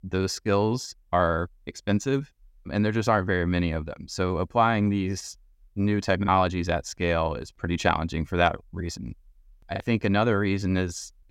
those skills are expensive and there just aren't very many of them so applying these new technologies at scale is pretty challenging for that reason i think another reason is